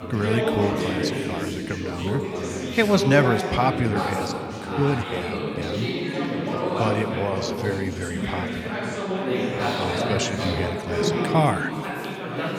really cool classic cars that come down there. It was never as popular as it could have been, but it was very, very popular. Uh, especially if you had a classic car.